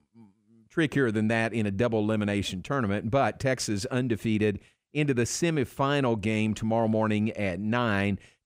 trickier than that in a double elimination tournament but texas undefeated into the semifinal game tomorrow morning at nine.